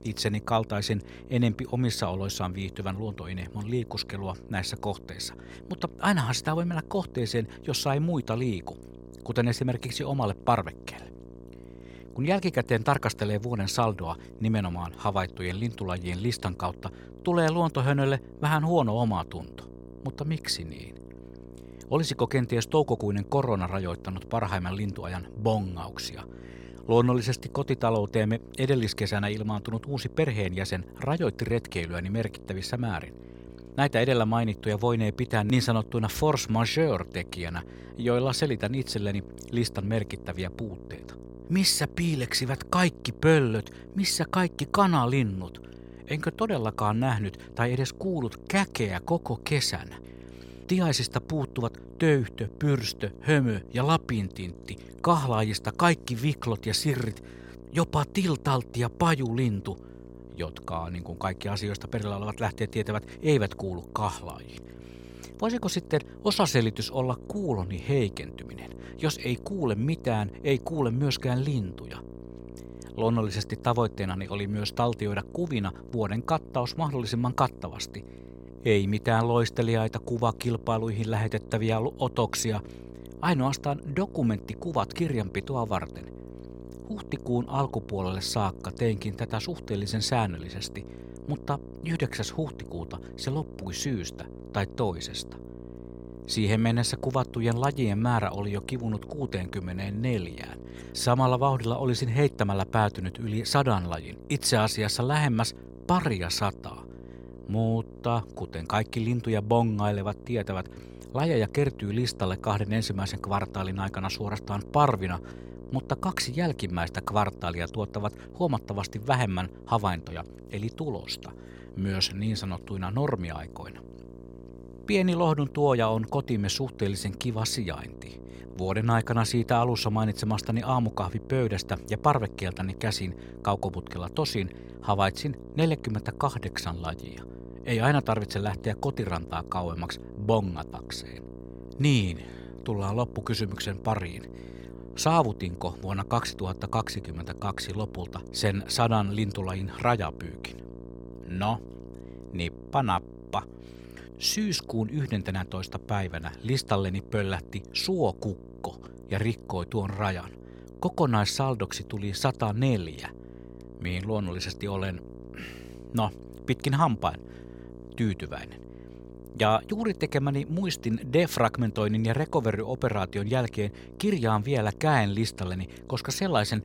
itseni kaltaisen enempi omissa oloissaan viihtyvän luontoinehmon liikuskelua näissä kohteissa. Mutta ainahan sitä voi mennä kohteeseen, jossa ei muita liiku, kuten esimerkiksi omalle parvekkeelle. Kun jälkikäteen tarkastelee vuoden saldoa nimenomaan havaittujen lintulajien listan kautta, tulee luontohönölle vähän huono oma tunto. Mutta miksi niin? Olisiko kenties toukokuinen korona rajoittanut parhaimman lintuajan bongauksia? Luonnollisesti kotitalouteemme edelliskesänä ilmaantunut uusi perheenjäsen rajoitti retkeilyäni merkittävissä määrin. Näitä edellä mainittuja voinee pitää niin sanottuina force majeure-tekijänä, joilla selitän itselleni listan merkittäviä puutteita. Missä piileksivät kaikki pöllöt, missä kaikki kanalinnut? Enkö todellakaan nähnyt tai edes kuullut käkeä koko kesän? Tiaisista puuttuvat töyhtö, pyrstö, hömö ja lapintintti, kahlaajista kaikki viklot ja sirrit, jopa tiltaltti ja pajulintu, jotka, niin kuin kaikki asioista perillä olevat lähteet tietävät, eivät kuulu kahlaajiin. Voisiko sitten osaselitys olla kuuloni heikentyminen? Jos ei kuule mitään, ei kuule myöskään lintuja. Luonnollisesti tavoitteenani oli myös taltioida kuvina vuoden kattaus mahdollisimman kattavasti. Ei mitään loisteliaita kuvakilpailuihin lähetettäviä otoksia, ainoastaan dokumenttikuvat kirjanpitoa varten. Huhtikuun alkupuolelle saakka teinkin tätä suhteellisen säännöllisesti, mutta 9. huhtikuuta se loppui syystä tai toisesta. Siihen mennessä kuvattujen lajien määrä oli jo kivunut 64. Samalla vauhdilla olisin heittämällä päätynyt yli sadan lajin, itse asiassa lähemmäs paria sataa. Mutta kuten kaikki lintuja bongailevat tietävät, lajeja kertyy listalle kahden ensimmäisen kvartaalin aikana suorastaan parvina, mutta kaksi jälkimmäistä kvartaalia tuottavat huomattavasti vähemmän havaintoja, eli tulosta, myös niin sanottuina normiaikoina. Pieni lohdun tuoja on kotimme suhteellisen kiva sijainti. Vuoden aikana siitä alussa mainitsemastani aamukahvipöydästä ja parvekkeeltani käsin kaukoputkella tosin havaitsin 48 lajia. Ei aina tarvitse lähteä kotirantaa kauemmaksi bongatakseen. Niin, tullaan loppukysymyksen pariin. Saavutinko vuonna 2022 lopulta sen sadan lintulajin rajapyykin? No, nippa nappi. Syyskuun 11. päivänä listalleni pöllätti suokukko ja rikkoi tuon rajan. Kokonaissaldoksi tuli 104, mihin luonnollisesti olen, no, pitkin hampain tyytyväinen. Ja juuri tekemäni muistin defragmentoinnin ja recovery-operaation jälkeen kirjaan vielä käen listalleni, koska sellaisen